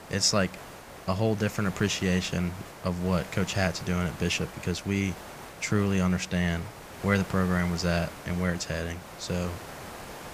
it's like a whole different appreciation of what Coach Hat's doing at Bishop because we truly understand where the program was at and where it's heading. So